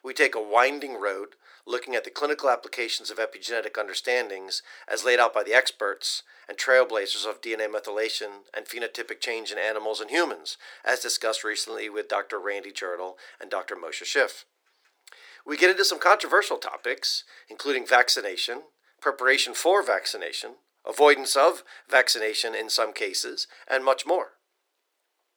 We take a winding road looking at the clinical applications of epigenetic understandings as laid out by the experts and trailblazers of DNA methylation and phenotypic change in animals and humans, as discussed recently with Dr. Randy Jertle and Dr. Moshe Schiff. We get into some controversial topics, including vaccination. Preparation for vaccination, avoidance of vaccination in some cases, and much more.